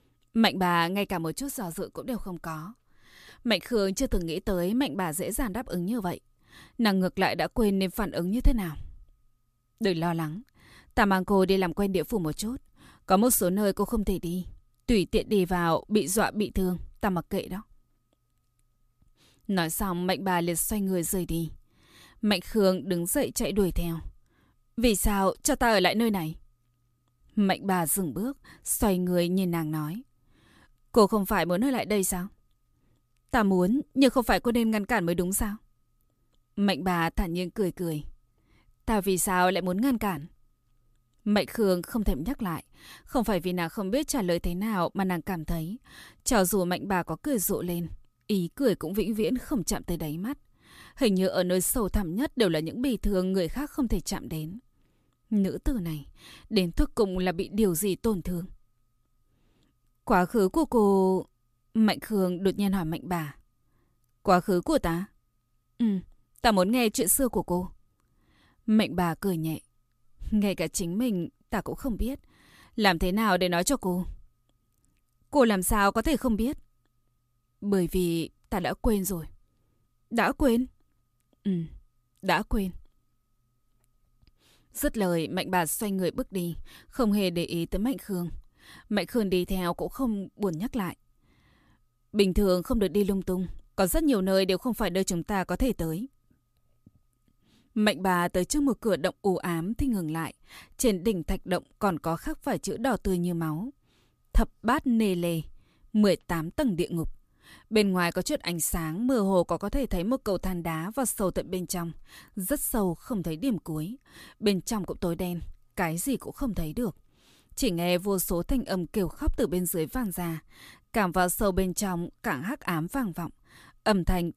Mạnh bà ngay cả một chút giò dự cũng đều không có Mạnh Khương chưa từng nghĩ tới Mạnh bà dễ dàng đáp ứng như vậy Nàng ngược lại đã quên nên phản ứng như thế nào Đừng lo lắng Ta mang cô đi làm quen địa phủ một chút Có một số nơi cô không thể đi Tùy tiện đi vào bị dọa bị thương Ta mặc kệ đó Nói xong mạnh bà liệt xoay người rời đi Mạnh Khương đứng dậy chạy đuổi theo Vì sao cho ta ở lại nơi này Mạnh bà dừng bước Xoay người nhìn nàng nói Cô không phải muốn ở lại đây sao Ta muốn Nhưng không phải cô nên ngăn cản mới đúng sao Mạnh bà thản nhiên cười cười Ta vì sao lại muốn ngăn cản Mạnh Khương không thèm nhắc lại Không phải vì nàng không biết trả lời thế nào Mà nàng cảm thấy Cho dù mạnh bà có cười rộ lên ý cười cũng vĩnh viễn không chạm tới đáy mắt. Hình như ở nơi sâu thẳm nhất đều là những bì thường người khác không thể chạm đến. Nữ tử này, đến thuốc cùng là bị điều gì tổn thương? Quá khứ của cô... Mạnh Khương đột nhiên hỏi mạnh bà. Quá khứ của ta? Ừ, ta muốn nghe chuyện xưa của cô. Mạnh bà cười nhẹ. Ngay cả chính mình, ta cũng không biết. Làm thế nào để nói cho cô? Cô làm sao có thể không biết? Bởi vì ta đã quên rồi Đã quên? Ừ, đã quên dứt lời mạnh bà xoay người bước đi Không hề để ý tới mạnh khương Mạnh khương đi theo cũng không buồn nhắc lại Bình thường không được đi lung tung Có rất nhiều nơi đều không phải nơi chúng ta có thể tới Mạnh bà tới trước một cửa động u ám thì ngừng lại Trên đỉnh thạch động còn có khắc phải chữ đỏ tươi như máu Thập bát nề lề 18 tầng địa ngục Bên ngoài có chút ánh sáng, mơ hồ có có thể thấy một cầu thang đá vào sâu tận bên trong. Rất sâu, không thấy điểm cuối. Bên trong cũng tối đen, cái gì cũng không thấy được. Chỉ nghe vô số thanh âm kêu khóc từ bên dưới vang ra. Cảm vào sâu bên trong, cảng hắc ám vang vọng. Âm thanh